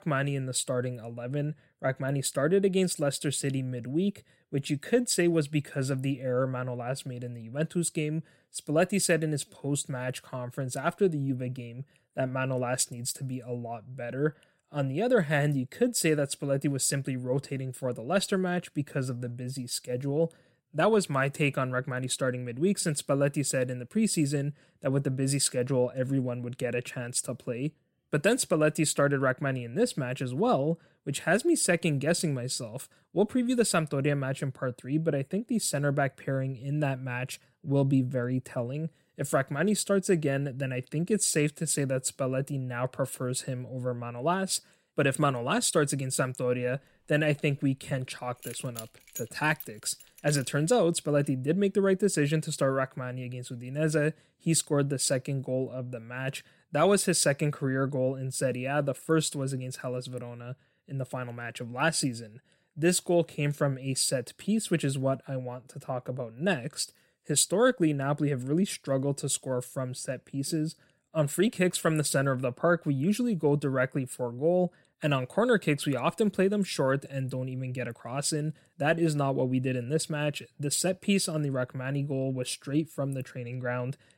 in the starting eleven. Rakmani started against Leicester City midweek, which you could say was because of the error Manolas made in the Juventus game. Spalletti said in his post-match conference after the Juve game that Manolas needs to be a lot better. On the other hand, you could say that Spalletti was simply rotating for the Leicester match because of the busy schedule. That was my take on Rachmani starting midweek since Spalletti said in the preseason that with the busy schedule, everyone would get a chance to play. But then Spalletti started Rachmani in this match as well, which has me second guessing myself. We'll preview the Sampdoria match in part 3, but I think the center back pairing in that match will be very telling. If Rachmani starts again, then I think it's safe to say that Spalletti now prefers him over Manolas, but if Manolas starts against Sampdoria, then I think we can chalk this one up to tactics. As it turns out, Spalletti did make the right decision to start Rachmani against Udinese. He scored the second goal of the match. That was his second career goal in Serie A. The first was against Hellas Verona in the final match of last season. This goal came from a set piece, which is what I want to talk about next. Historically, Napoli have really struggled to score from set pieces. On free kicks from the center of the park, we usually go directly for goal. And on corner kicks, we often play them short and don't even get a cross in. That is not what we did in this match. The set piece on the Rakmani goal was straight from the training ground,